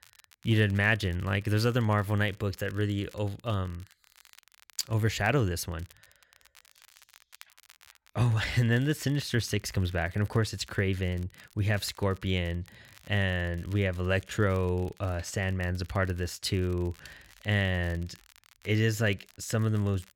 you'd imagine. Like there's other Marvel Night books that really um overshadow this one. Oh, and then the Sinister Six comes back, and of course it's Craven, we have Scorpion, and we have Electro, uh Sandman's a part of this too. And it is like some of the most